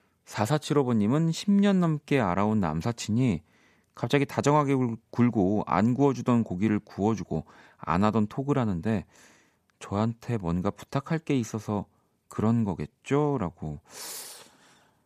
사사칠오번님은 10년 넘게 알아온 남사친이 갑자기 다정하게 굴고 안 구워주던 고기를 구워주고 안 하던 톡을 하는데. 저한테 뭔가 부탁할 게 있어서 그런 거겠죠? 라고.